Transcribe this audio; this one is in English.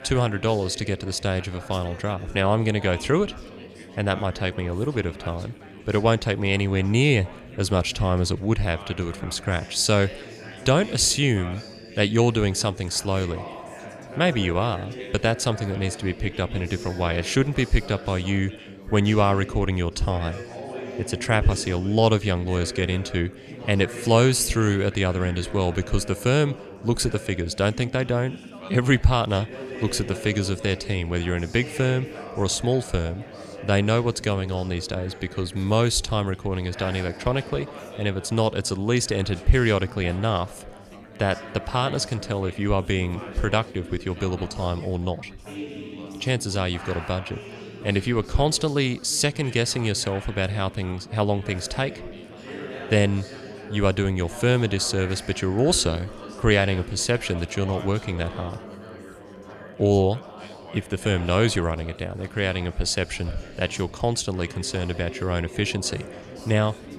$200 to get to the stage of a final draft. Now, I'm going to go through it, and that might take me a little bit of time, but it won't take me anywhere near as much time as it would have to do it from scratch. So, don't assume that you're doing something slowly. Maybe you are, but that's something that needs to be picked up in a different way. It shouldn't be picked up by you. When you are recording your time, it's a trap I see a lot of young lawyers get into, and it flows through at the other end as well because the firm looks at the figures. Don't think they don't. Every partner looks at the figures of their team, whether you're in a big firm or a small firm, they know what's going on these days because most time recording is done electronically, and if it's not, it's at least entered periodically enough that the partners can tell if you are being productive with your billable time or not. Chances are you've got a budget and if you are constantly second guessing yourself about how things how long things take then you are doing your firm a disservice but you're also creating a perception that you're not working that hard or if the firm knows you're running it down they're creating a perception that you're constantly concerned about your own efficiency now